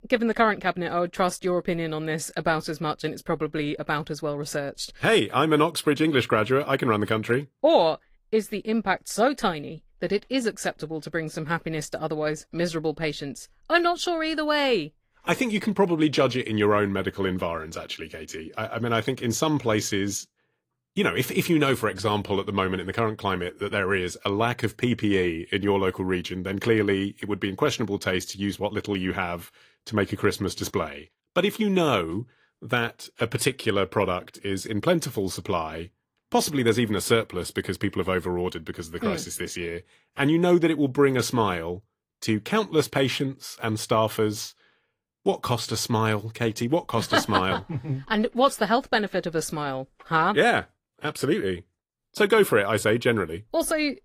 given the current cabinet i would trust your opinion on this about as much and it's probably about as well researched hey i'm an oxbridge english graduate i can run the country. or is the impact so tiny that it is acceptable to bring some happiness to otherwise miserable patients i'm not sure either way i think you can probably judge it in your own medical environs actually katie i, I mean i think in some places. You know, if, if you know, for example, at the moment in the current climate that there is a lack of PPE in your local region, then clearly it would be in questionable taste to use what little you have to make a Christmas display. But if you know that a particular product is in plentiful supply, possibly there's even a surplus because people have overordered because of the crisis mm. this year, and you know that it will bring a smile to countless patients and staffers, what cost a smile, Katie? What cost a smile? and what's the health benefit of a smile, huh? Yeah. Absolutely. So go for it, I say generally. Also,